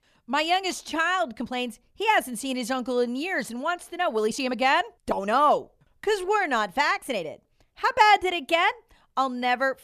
My youngest child complains he hasn't seen his uncle in years and wants to know will he see him again? Don't know, because we're not vaccinated. How bad did it get? I'll never